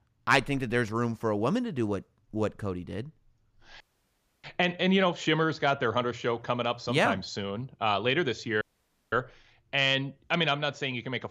I think that there's room for a woman to do what what cody did and and you know Shimmer's got their hunter show coming up sometime yeah. soon uh later this year and I mean I'm not saying you can make a